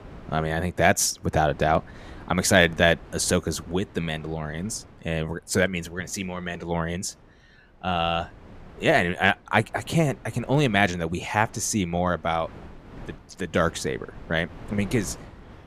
I mean, I think that's without a doubt. I'm excited that Ahsoka's with the Mandalorians and we're, so that means we're going to see more Mandalorians. Uh yeah, I, I I can't I can only imagine that we have to see more about the, the dark saber right i mean because